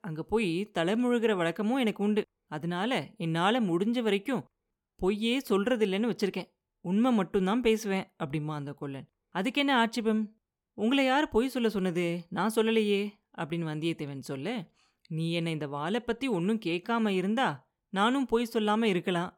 அங்கே போய் தலைமுழுகிற வழக்கமும் எனக்கு உண்டு அதனால என்னால் முடிஞ்ச வரைக்கும் பொய்யே சொல்றதில்லைன்னு வச்சிருக்கேன் உண்மை மட்டும்தான் பேசுவேன் அப்படிமா அந்த கொள்ளன் அதுக்கு என்ன ஆட்சேபம் உங்களை யார் பொய் சொல்ல சொன்னது நான் சொல்லலையே அப்படின்னு வந்தியத்தேவன் சொல்ல நீ என்னை இந்த வாழை பற்றி ஒன்றும் கேட்காம இருந்தா நானும் பொய் சொல்லாமல் இருக்கலாம்